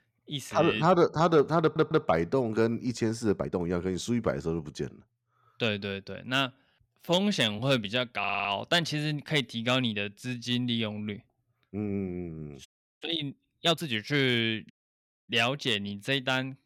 意思他的他的他的他的摆动跟一千四的摆动一样，跟你输一百的时候就不见了。对对对，那风险会比较高，但其实可以提高你的资金利用率。嗯嗯嗯嗯，所以要自己去了解你这一单